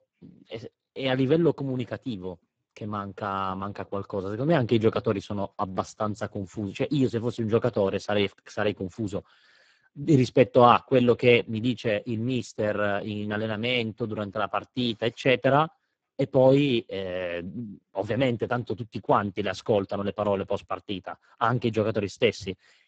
È è a livello comunicativo che manca, manca qualcosa, secondo me anche i giocatori sono abbastanza confusi cioè io se fossi un giocatore sarei, sarei confuso rispetto a quello che mi dice il mister in allenamento, durante la partita eccetera, e poi eh, ovviamente tanto tutti quanti le ascoltano le parole post partita anche i giocatori stessi